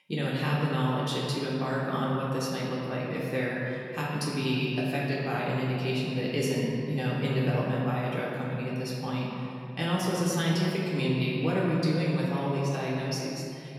you know, and have the knowledge and to embark on what this might look like if they're happen to be affected by an indication that isn't, you know in development by a drug company at this point. And also as a scientific community, what are we doing with all of these diagnoses?